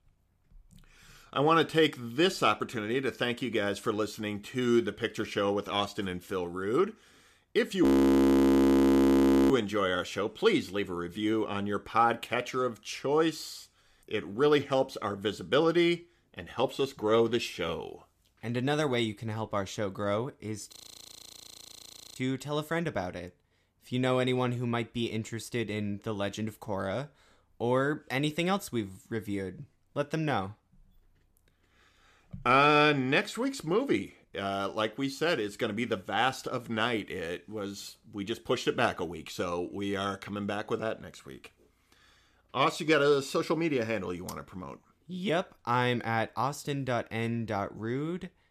I want to take this opportunity to thank you guys for listening to the Picture Show with Austin and Phil Rude. If you enjoy our show, please leave a review on your podcatcher of choice. It really helps our visibility and helps us grow the show. And another way you can help our show grow is to tell a friend about it. If you know anyone who might be interested in the legend of Korra, or anything else we've reviewed, let them know. Uh next week's movie. Uh, like we said, it's gonna be the vast of night. It was we just pushed it back a week, so we are coming back with that next week. Austin, you got a social media handle you want to promote? Yep, I'm at Austin.n.rude